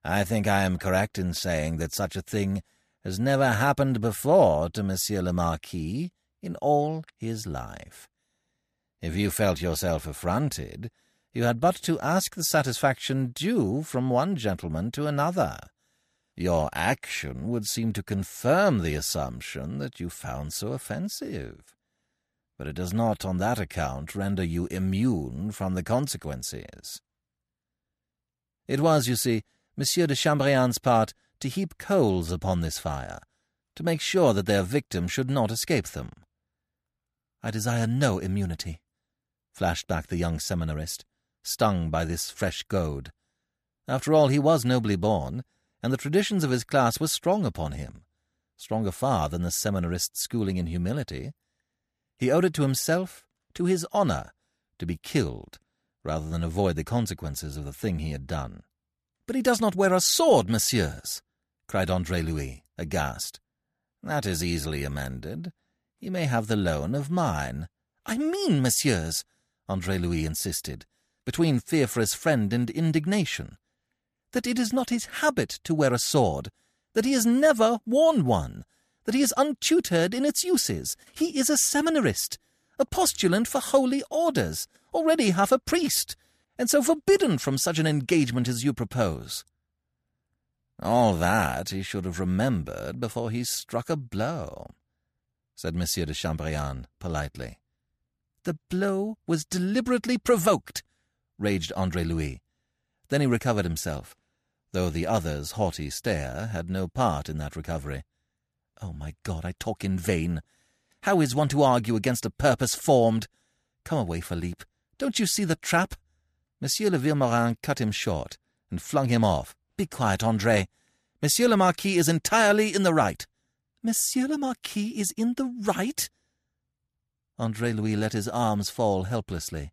I think I am correct in saying that such a thing has never happened before to monsieur le marquis in all his life. If you felt yourself affronted, you had but to ask the satisfaction due from one gentleman to another. Your action would seem to confirm the assumption that you found so offensive. But it does not on that account render you immune from the consequences. It was, you see, Monsieur de Chambrian's part to heap coals upon this fire, to make sure that their victim should not escape them. I desire no immunity, flashed back the young seminarist, stung by this fresh goad. After all he was nobly born, and the traditions of his class were strong upon him, stronger far than the seminarist's schooling in humility. He owed it to himself, to his honor, to be killed rather than avoid the consequences of the thing he had done." "But he does not wear a sword, messieurs," cried Andre Louis, aghast. "That is easily amended. He may have the loan of mine." "I mean, messieurs," Andre Louis insisted, between fear for his friend and indignation, "that it is not his habit to wear a sword, that he has never worn one that he is untutored in its uses he is a seminarist a postulant for holy orders already half a priest and so forbidden from such an engagement as you propose. all that he should have remembered before he struck a blow said monsieur de chambriand politely the blow was deliberately provoked raged andre louis then he recovered himself though the other's haughty stare had no part in that recovery oh, my god! i talk in vain! how is one to argue against a purpose formed? come away, philippe! don't you see the trap?" monsieur le villemarin cut him short, and flung him off. "be quiet, andré! monsieur le marquis is entirely in the right." "monsieur le marquis is in the right!" andré louis let his arms fall helplessly.